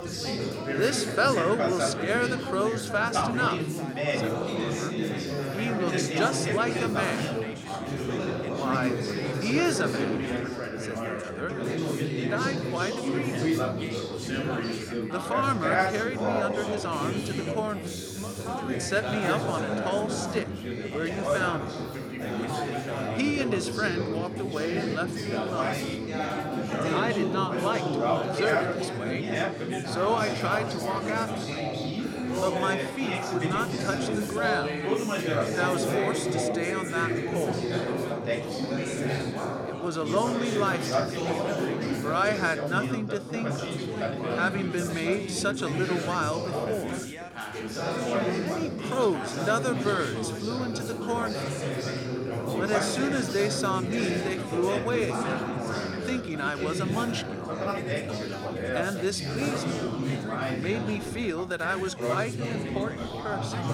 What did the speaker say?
this fellow will scare the crows fast enough said the farmer he looks just like a man why he is a man said the other and i quite agreed with him the farmer carried me under his arm to the cornfield and set me up on a tall stick where you found me he and his friend walked away and left me alone. I did not like to be deserted this way, so I tried to walk after them, but my feet would not touch the ground, and I was forced to stay on that pole. It was a lonely life to lead, for I had nothing to think of, having been made such a little while before. Many crows and other birds flew into the cornfield. But as soon as they saw me they flew away again, thinking I was a Munchkin. And this pleased me, and made me feel that I was quite an important person.